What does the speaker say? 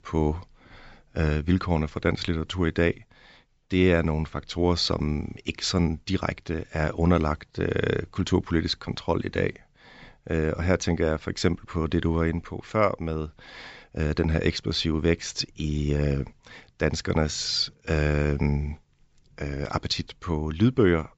på øh, vilkårene for dansk litteratur i dag, det er nogle faktorer, som ikke sådan direkte er underlagt øh, kulturpolitisk kontrol i dag. Øh, og her tænker jeg for eksempel på det, du var inde på før med øh, den her eksplosive vækst i øh, danskernes øh, Øh, appetit på lydbøger,